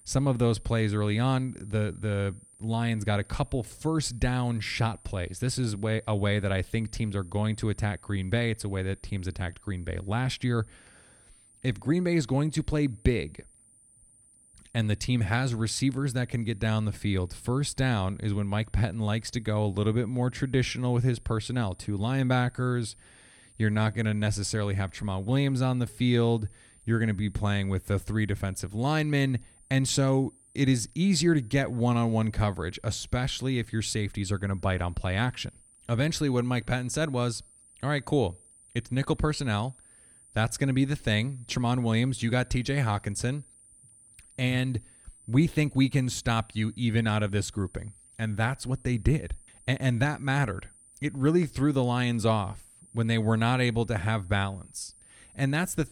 some of those plays early on, the, the Lions got a couple first down shot plays. This is way, a way that I think teams are going to attack Green Bay. It's a way that teams attacked Green Bay last year. If Green Bay is going to play big, and the team has receivers that can get down the field first down is when mike patton likes to go a little bit more traditional with his personnel two linebackers you're not going to necessarily have tremont williams on the field you're going to be playing with the three defensive linemen and so it is easier to get one-on-one coverage especially if your safeties are going to bite on play action eventually what mike patton said was all right cool it's nickel personnel that's going to be the thing tremont williams you got tj hawkinson and we think we can stop you even out of this grouping. And that's what they did. And that mattered. It really threw the Lions off when they were not able to have balance. And that's the